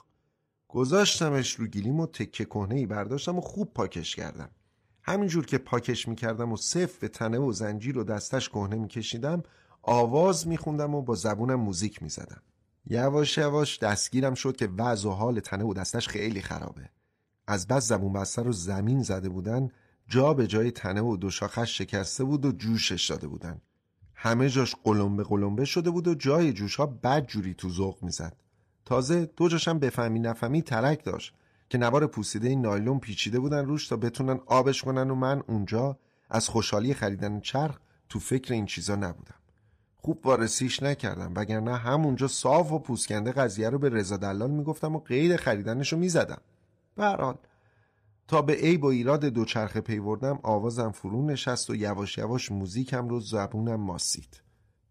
گذاشتمش رو گیلیم و تکه تک کهنه ای برداشتم و خوب پاکش کردم همینجور که پاکش میکردم و صف به تنه و زنجیر و دستش کهنه میکشیدم آواز میخوندم و با زبونم موزیک میزدم یواش یواش دستگیرم شد که وضع و حال تنه و دستش خیلی خرابه از بس زبون بسته رو زمین زده بودن جا به جای تنه و دوشاخش شکسته بود و جوشش داده بودن همه جاش قلمبه قلمبه شده بود و جای جوش ها بد جوری تو زوق میزد تازه دو جاشم به فهمی نفهمی ترک داشت که نوار پوسیده نایلون پیچیده بودن روش تا بتونن آبش کنن و من اونجا از خوشحالی خریدن چرخ تو فکر این چیزا نبودم خوب وارسیش نکردم وگرنه همونجا صاف و پوسکنده قضیه رو به رضا دلال میگفتم و قید خریدنش رو میزدم بران تا به ای با ایراد دو چرخ پی وردم آوازم فرو نشست و یواش یواش موزیکم رو زبونم ماسید